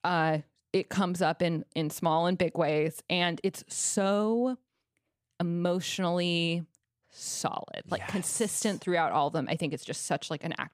uh, it comes up in in small and big ways and it's so emotionally solid like yes. consistent throughout all of them i think it's just such like an